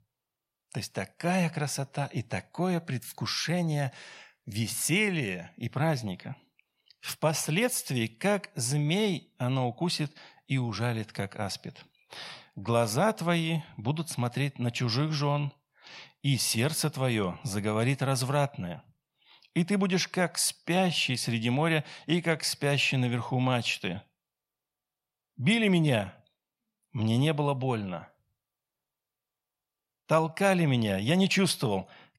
То есть такая красота и такое предвкушение веселья и праздника. Впоследствии как змей оно укусит и ужалит, как аспит. Глаза твои будут смотреть на чужих жен, И сердце твое заговорит развратное. И ты будешь как спящий среди моря и как спящий наверху мачты. Били меня, мне не было больно. Толкали меня, я не чувствовал,